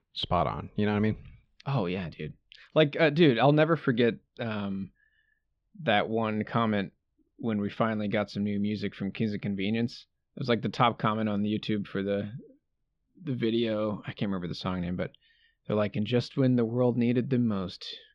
spot on you know what i mean oh yeah dude like uh, dude i'll never forget um that one comment when we finally got some new music from kings of convenience it was like the top comment on the youtube for the the video i can't remember the song name but they're like and just when the world needed the most